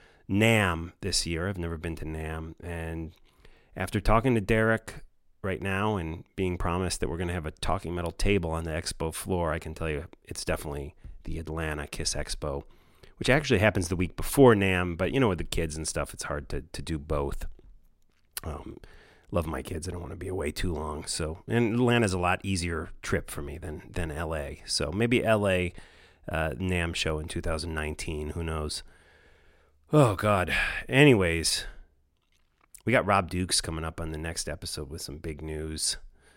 Nam this year. I've never been to Nam, and after talking to Derek right now and being promised that we're going to have a Talking Metal table on the Expo floor, I can tell you it's definitely. The Atlanta Kiss Expo which actually happens the week before Nam but you know with the kids and stuff it's hard to, to do both um, love my kids I don't want to be away too long so and Atlantas a lot easier trip for me than than LA so maybe LA uh, Nam show in 2019 who knows oh God anyways we got Rob Dukes coming up on the next episode with some big news